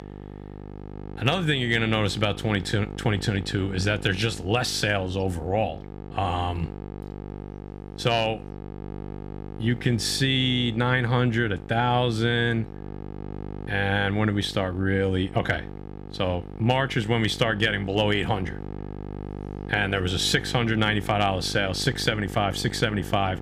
another thing you're going to notice about 2022 is that there's just less sales overall um so you can see 900 a thousand and when do we start really okay so march is when we start getting below 800 and there was a six hundred ninety-five dollar sale, six seventy-five, six seventy-five.